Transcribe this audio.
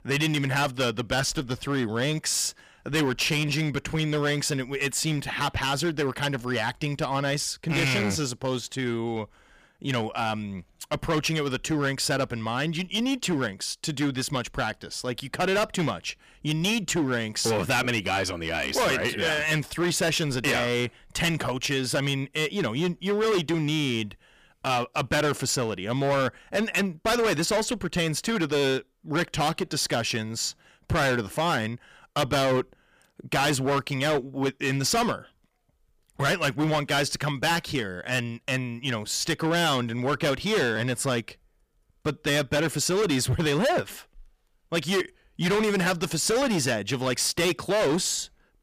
They didn't even have the the best of the three rinks. They were changing between the rinks, and it it seemed haphazard. They were kind of reacting to on ice conditions Mm. as opposed to, you know, um, approaching it with a two rink setup in mind. You, You need two rinks to do this much practice. Like you cut it up too much. You need two ranks. Well, with that many guys on the ice, well, right? Yeah. And three sessions a day, yeah. 10 coaches. I mean, it, you know, you you really do need uh, a better facility, a more... And, and by the way, this also pertains, too, to the Rick Talkett discussions prior to the fine about guys working out with, in the summer, right? Like, we want guys to come back here and, and, you know, stick around and work out here. And it's like, but they have better facilities where they live. Like, you... You don't even have the facilities edge of like stay close